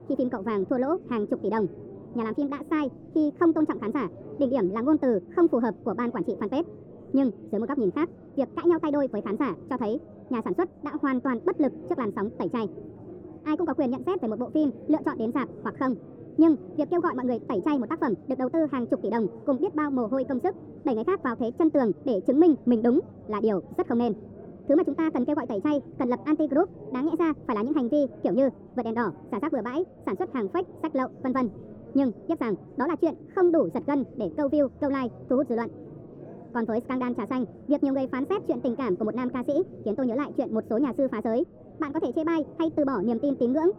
khi phim Cậu Vàng thua lỗ hàng chục tỷ đồng. Nhà làm phim đã sai khi không tôn trọng khán giả. Đỉnh điểm là ngôn từ không phù hợp của ban quản trị fanpage. Nhưng dưới một góc nhìn khác, việc cãi nhau tay đôi với khán giả cho thấy nhà sản xuất đã hoàn toàn bất lực trước làn sóng tẩy chay. Ai cũng có quyền nhận xét về một bộ phim lựa chọn đến dạp hoặc không. Nhưng việc kêu gọi mọi người tẩy chay một tác phẩm được đầu tư hàng chục tỷ đồng cùng biết bao mồ hôi công sức, đẩy người khác vào thế chân tường để chứng minh mình đúng là điều rất không nên. Thứ mà chúng ta cần kêu gọi tẩy chay, cần lập anti-group, đáng nhẽ ra phải là những hành vi kiểu như vượt đèn đỏ, xả rác bừa bãi, sản xuất hàng fake, sách lậu, vân vân. Nhưng tiếc rằng đó là chuyện không đủ giật gân để câu view, câu like, thu hút dư luận. Còn với scandal trà xanh, việc nhiều người phán xét chuyện tình cảm của một nam ca sĩ khiến tôi nhớ lại chuyện một số nhà sư phá giới. Bạn có thể chê bai hay từ bỏ niềm tin tín ngưỡng,